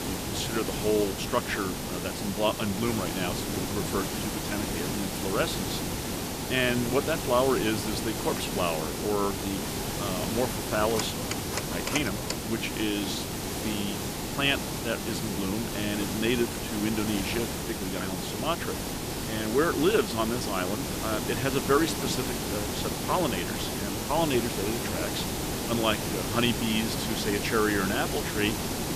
you consider the whole structure uh, that's in, blo- in bloom right now, mm-hmm. what we refer to botanically as an inflorescence and what that flower is is the corpse flower or the Amorphophallus uh, uh, titanum which is the plant that is in bloom and is native to indonesia particularly the island of sumatra mm-hmm. and where it lives on this island uh, it has a very specific uh, set of pollinators and the pollinators that it attracts unlike uh, honeybees to say a cherry or an apple tree